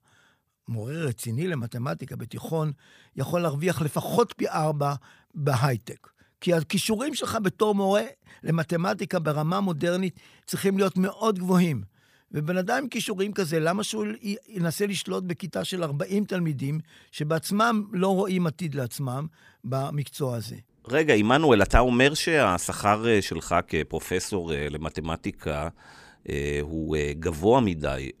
מורה רציני למתמטיקה בתיכון, יכול להרוויח לפחות פי ארבע בהייטק. כי הכישורים שלך בתור מורה למתמטיקה ברמה מודרנית צריכים להיות מאוד גבוהים. ובן אדם עם כישורים כזה, למה שהוא ינסה לשלוט בכיתה של 40 תלמידים, שבעצמם לא רואים עתיד לעצמם במקצוע הזה? רגע, עמנואל, אתה אומר שהשכר שלך כפרופסור למתמטיקה... הוא גבוה מדי.